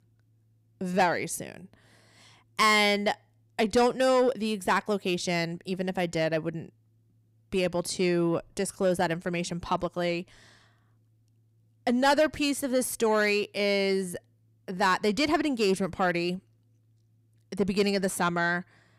very soon. And I don't know the exact location. Even if I did, I wouldn't be able to disclose that information publicly. Another piece of this story is that they did have an engagement party at the beginning of the summer